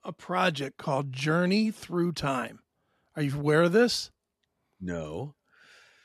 a project called Journey Through Time. Are you aware of this? No,